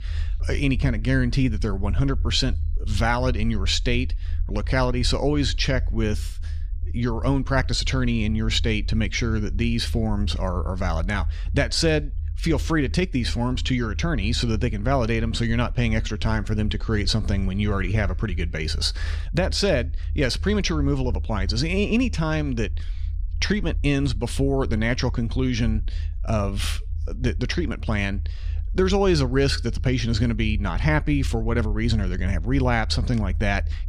any kind of guarantee that they're 100% valid in your state or locality. So always check with your own practice attorney in your state to make sure that these forms are, are valid. Now, that said, Feel free to take these forms to your attorney so that they can validate them so you're not paying extra time for them to create something when you already have a pretty good basis. That said, yes, premature removal of appliances. Any time that treatment ends before the natural conclusion of the, the treatment plan, there's always a risk that the patient is going to be not happy for whatever reason or they're going to have relapse, something like that.